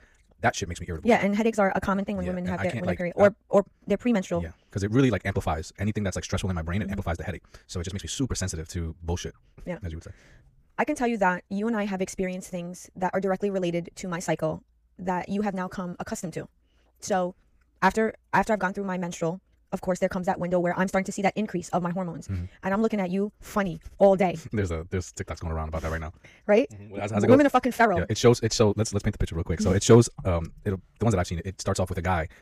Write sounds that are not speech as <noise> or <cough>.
that shit makes me irritable. Yeah, and headaches are a common thing when yeah, women have I their when like, they're period or I, or their premenstrual. Yeah, because it really like amplifies anything that's like stressful in my brain. It mm-hmm. amplifies the headache, so it just makes me super sensitive to bullshit. Yeah, as you would say. I can tell you that you and I have experienced things that are directly related to my cycle that you have now come accustomed to. So after after I've gone through my menstrual, of course there comes that window where I'm starting to see that increase of my hormones. Mm-hmm. And I'm looking at you funny all day. <laughs> there's a there's TikToks going around about that right now. <laughs> right mm-hmm. how's, how's it women are fucking feral yeah it shows it's so show, let's let's paint the picture real quick so it shows um it'll the ones that i've seen it, it starts off with a guy